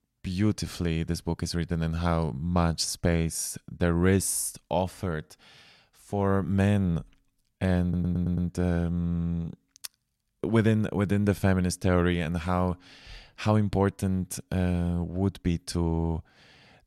Beautifully, this book is written, and how much space there is offered for men, and um, within within the feminist theory, and how how important uh, would be to,